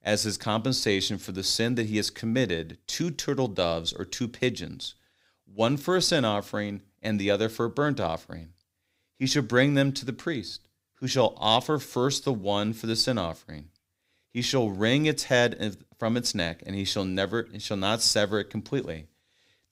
as his compensation for the sin that he has committed, two turtle doves or two pigeons, one for a sin offering and the other for a burnt offering. He shall bring them to the priest. Who shall offer first the one for the sin offering he shall wring its head from its neck and he shall never he shall not sever it completely